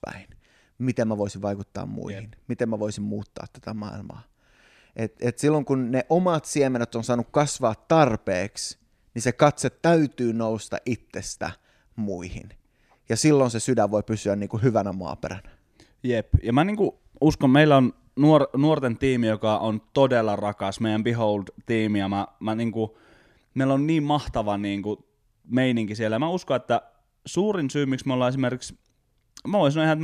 miten mä voisin vaikuttaa muihin, Jep. miten mä voisin muuttaa tätä maailmaa. Et, et silloin kun ne omat siemenet on saanut kasvaa tarpeeksi, niin se katse täytyy nousta itsestä muihin. Ja silloin se sydän voi pysyä niin kuin hyvänä maaperänä. Jep, ja mä niin kuin uskon, meillä on nuor- nuorten tiimi, joka on todella rakas, meidän Behold-tiimi, ja mä, mä niin kuin, meillä on niin mahtava niin kuin meininki siellä. Ja mä uskon, että suurin syy, miksi me ollaan esimerkiksi, mä voisin sanoa ihan,